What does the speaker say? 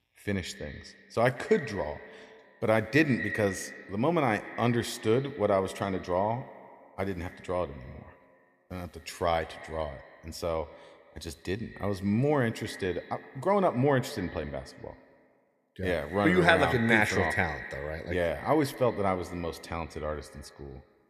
finish things. So I could draw. But I didn't, because the moment I understood what I was trying to draw, I didn't have to draw it anymore. I didn't have to try to draw it. And so I just didn't. I was more interested, growing up, more interested in playing basketball. Yeah, yeah running but you had around, like a natural off. talent, though, right? Like- yeah, I always felt that I was the most talented artist in school,